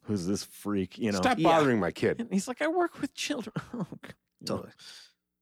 who's this freak? You know, stop bothering yeah. my kid. And he's like, I work with children. totally.